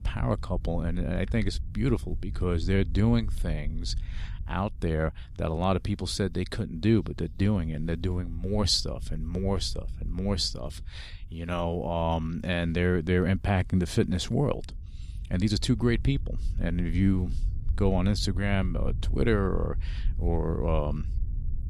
power couple and I think it's beautiful because they're doing things out there that a lot of people said they couldn't do, but they're doing it and they're doing more stuff and more stuff and more stuff, you know, um, and they're they're impacting the fitness world. And these are two great people. And if you go on Instagram or Twitter or or um,